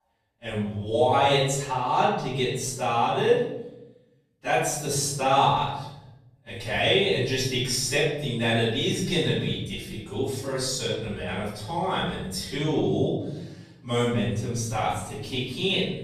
and why it's hard to get started, that's the start. Okay. And just accepting that it is going to be difficult for a certain amount of time until momentum starts to kick in